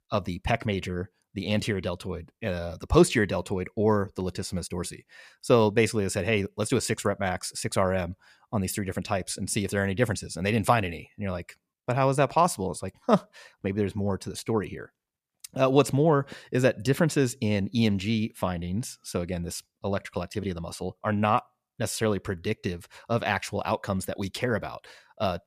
of the pec major, the anterior deltoid, uh, the posterior deltoid, or the latissimus dorsi. So basically, they said, Hey, let's do a six rep max, six RM on these three different types and see if there are any differences. And they didn't find any. And you're like, But how is that possible? It's like, Huh, maybe there's more to the story here. Uh, what's more is that differences in EMG findings, so again, this electrical activity of the muscle, are not necessarily predictive of actual outcomes that we care about.